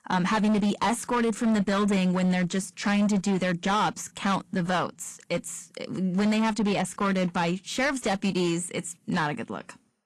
Um, having to be escorted from the building when they're just trying to do their jobs count the votes it's when they have to be escorted by sheriff's deputies it's not a good look